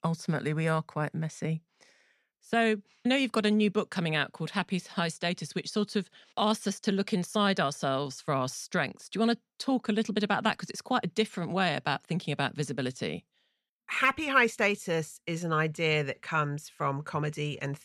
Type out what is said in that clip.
ultimately, we are quite messy. So, I know you've got a new book coming out called Happy High Status, which sort of asks us to look inside ourselves for our strengths. Do you want to talk a little bit about that? Because it's quite a different way about thinking about visibility. Happy High Status is an idea that comes from comedy and